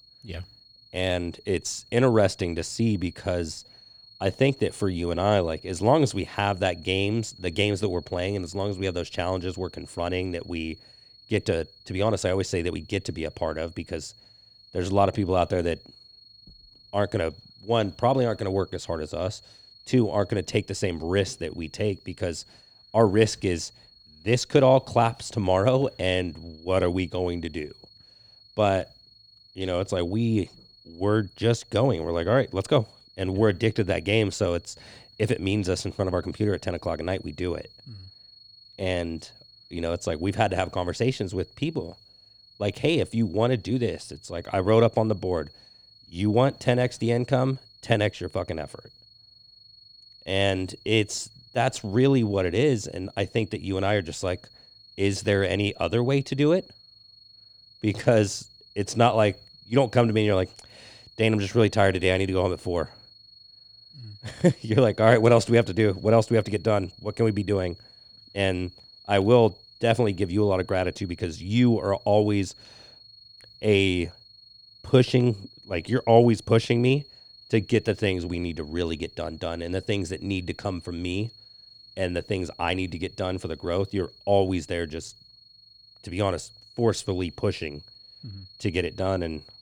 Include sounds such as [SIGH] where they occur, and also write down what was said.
and it's interesting to see because i think that for you and i like as long as we have that games the games that we're playing and as long as we have those challenges we're confronting that we get to to be honest i always say that we get to be a part of because there's a lot of people out there that aren't gonna one probably aren't gonna work as hard as us 2 aren't going to take the same risk that we take because our risk is this could all collapse tomorrow. And what are we going to do? But you know, it's like we, we're just going, we're like, all right, let's go. And we're addicted to that game. So it's if it means us in front of our computer at 10 o'clock at night, we do it. Mm-hmm. And you know, it's like we've had to have conversations with people like, hey, if you want to do this, it's like I wrote up on the board, you want 10x the income, 10x your fucking effort. And it's that's really what it is. And I think that you and I are just like, is there any other way to do it? Because it's not like you don't come to me and you're like, Dane, I'm just really tired today. I need to go home at four. Mm-hmm. [LAUGHS] you're like, all right, what else do we have to do? What else do we have to get done? What can we be doing? And I will definitely give you a lot of gratitude because you are always a pushing, like you're always pushing me. To get the things we need to really get done, done. And the things that need to come from me and the things I need to get done for the growth, you're always there, just to be honest, forcefully pushing mm-hmm. to get it done. And,